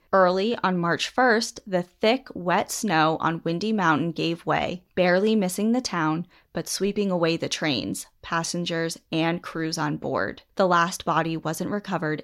Early on March 1st, the thick wet snow on windy mountain gave way, barely missing the town but sweeping away the trains, passengers, and crews on board. The last body wasn't recovered